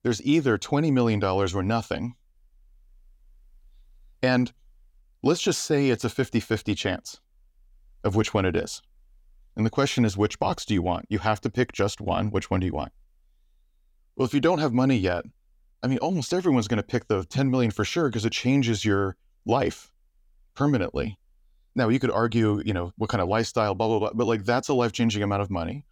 there's either $20 million or nothing and let's just say it's a 50-50 chance of which one it is and the question is, which box do you want? You have to pick just one. Which one do you want? Well, if you don't have money yet, I mean, almost everyone's going to pick the 10 million for sure because it changes your life permanently. Now, you could argue, you know, what kind of lifestyle, blah, blah, blah, but like that's a life changing amount of money.